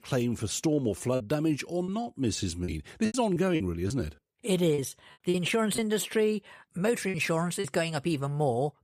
claim for storm or flood damage or not, Mrs. Mean. This is ongoing, really, isn't it? It is. The insurance industry, motor insurance is going up even more,